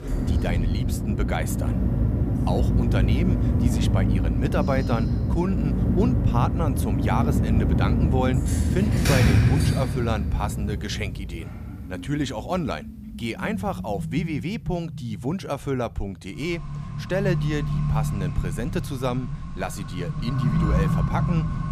die deine Liebsten begeistern. Auch Unternehmen, die sich bei ihren Mitarbeitern, Kunden und Partnern zum Jahresende bedanken wollen, finden bei den Wunscherfüllern passende Geschenkideen. Natürlich auch online. Geh einfach auf www.diewunscherfüller.de, stelle dir die passenden Präsente zusammen, lass sie dir individuell verpacken